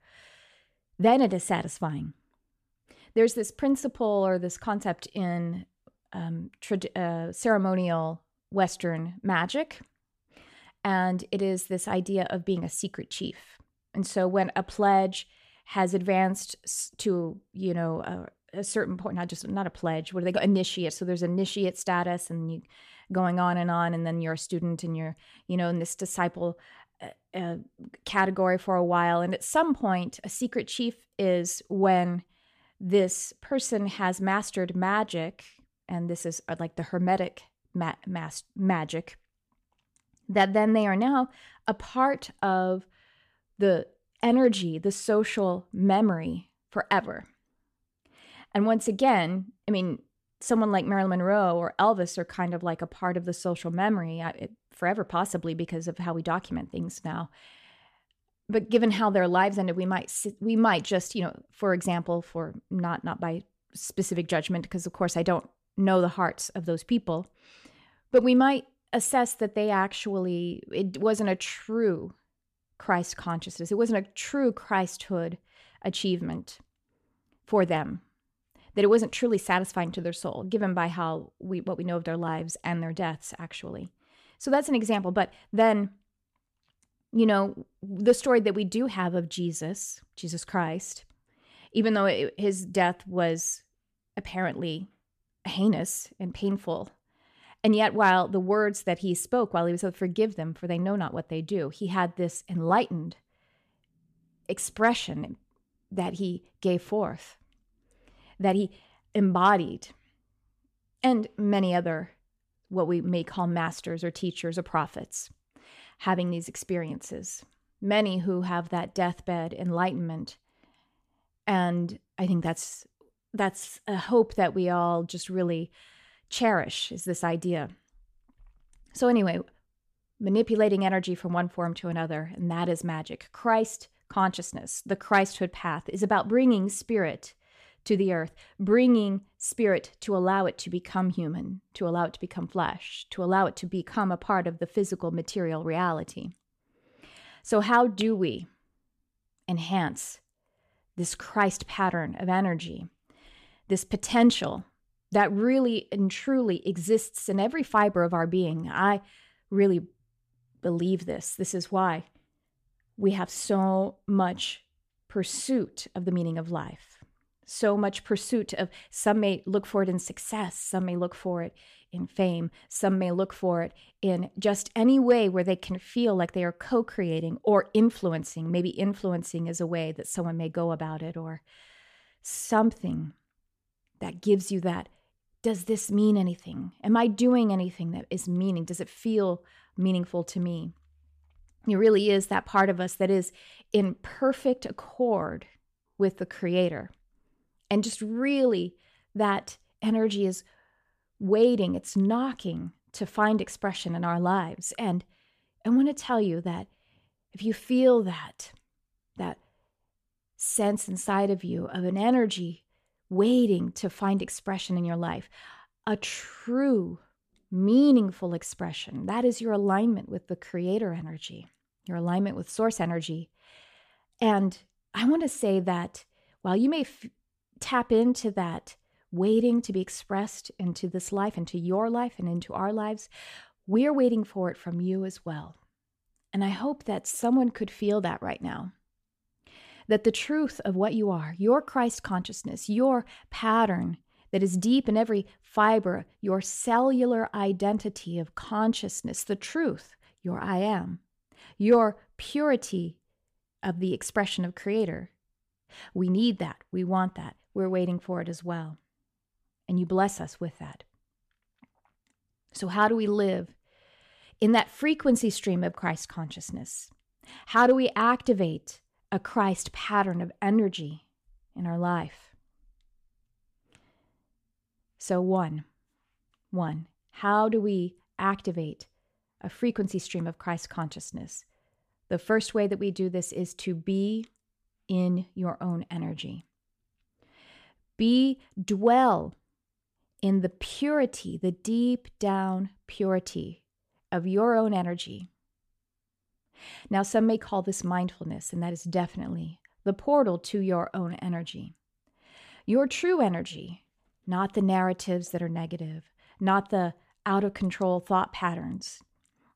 then it is satisfying. There's this principle or this concept in um, tra- uh, ceremonial Western magic, and it is this idea of being a secret chief. And so, when a pledge has advanced to you know a, a certain point, not just not a pledge, what do they go initiate? So there's initiate status, and you, going on and on, and then you're a student, and you're you know in this disciple uh, category for a while, and at some point, a secret chief is when. This person has mastered magic, and this is like the hermetic ma- mas- magic, that then they are now a part of the energy, the social memory forever. And once again, I mean, someone like Marilyn Monroe or Elvis are kind of like a part of the social memory forever, possibly because of how we document things now but given how their lives ended we might we might just you know for example for not not by specific judgment because of course i don't know the hearts of those people but we might assess that they actually it wasn't a true christ consciousness it wasn't a true christhood achievement for them that it wasn't truly satisfying to their soul given by how we what we know of their lives and their deaths actually so that's an example but then you know, the story that we do have of Jesus, Jesus Christ, even though it, his death was apparently heinous and painful, and yet while the words that he spoke, while he was said, Forgive them, for they know not what they do, he had this enlightened expression that he gave forth, that he embodied, and many other what we may call masters or teachers or prophets having these experiences many who have that deathbed enlightenment and i think that's that's a hope that we all just really cherish is this idea so anyway manipulating energy from one form to another and that is magic christ consciousness the christhood path is about bringing spirit to the earth, bringing spirit to allow it to become human, to allow it to become flesh, to allow it to become a part of the physical material reality. So, how do we enhance this Christ pattern of energy, this potential that really and truly exists in every fiber of our being? I really believe this. This is why we have so much pursuit of the meaning of life. So much pursuit of some may look for it in success, some may look for it in fame, some may look for it in just any way where they can feel like they are co creating or influencing. Maybe influencing is a way that someone may go about it, or something that gives you that does this mean anything? Am I doing anything that is meaning? Does it feel meaningful to me? It really is that part of us that is in perfect accord with the creator and just really that energy is waiting it's knocking to find expression in our lives and i want to tell you that if you feel that that sense inside of you of an energy waiting to find expression in your life a true meaningful expression that is your alignment with the creator energy your alignment with source energy and i want to say that while you may f- Tap into that waiting to be expressed into this life, into your life, and into our lives. We're waiting for it from you as well. And I hope that someone could feel that right now. That the truth of what you are, your Christ consciousness, your pattern that is deep in every fiber, your cellular identity of consciousness, the truth, your I am, your purity of the expression of Creator, we need that. We want that. We're waiting for it as well. And you bless us with that. So, how do we live in that frequency stream of Christ consciousness? How do we activate a Christ pattern of energy in our life? So, one, one, how do we activate a frequency stream of Christ consciousness? The first way that we do this is to be in your own energy. We dwell in the purity, the deep down purity of your own energy. Now, some may call this mindfulness, and that is definitely the portal to your own energy. Your true energy, not the narratives that are negative, not the out of control thought patterns,